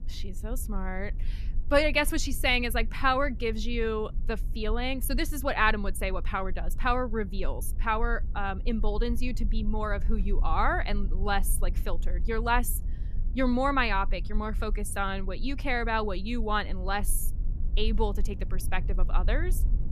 she's so smart. But I guess what she's saying is like power gives you the feeling. So this is what Adam would say what power does. Power reveals. Power um emboldens you to be more of who you are and less like filtered. You're less you're more myopic. You're more focused on what you care about, what you want and less able to take the perspective of others.